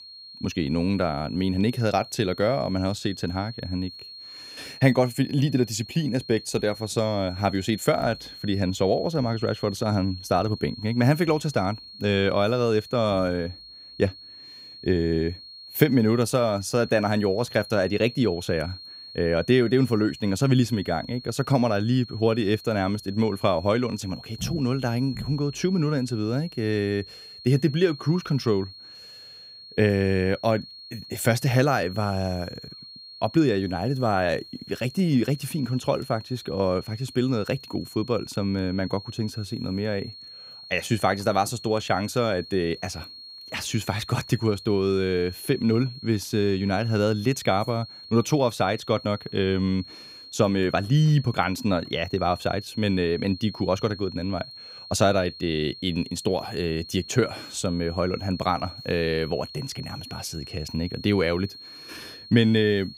måske nogen, der mener, han ikke havde ret til at gøre, og man har også set til hak, at ja. han ikke... Han kan godt lide det der disciplinaspekt, så derfor så har vi jo set før, at fordi han sov over sig Markus Marcus Rashford, så er han startet på bænken. Ikke? Men han fik lov til at starte, øh, og allerede efter øh, ja, øh, fem minutter, så, så danner han jo overskrifter af de rigtige årsager. Øh, og det er, jo, det er jo en forløsning, og så er vi ligesom i gang. Ikke? Og så kommer der lige hurtigt efter nærmest et mål fra Højlund, og tænker man, okay, 2-0, der er ingen, hun gået 20 minutter indtil videre. Ikke? det her, det bliver jo cruise control. Øh, og det første halvleg var, oplevede jeg, at United var rigtig, rigtig fin kontrol faktisk, og faktisk spillede noget rigtig god fodbold, som øh, man godt kunne tænke sig at se noget mere af. Og jeg synes faktisk, der var så store chancer, at øh, altså, jeg synes faktisk godt, det kunne have stået øh, 5-0, hvis øh, United havde været lidt skarpere. Nu er der to offsides, godt nok, øh, som øh, var lige på grænsen og ja, det var offside, men øh, men de kunne også godt have gået den anden vej. Og så er der et øh, en, en stor øh, direktør som øh, Højlund, han brænder, øh, hvor den skal nærmest bare sidde i kassen, ikke? Og det er jo ærgerligt. Men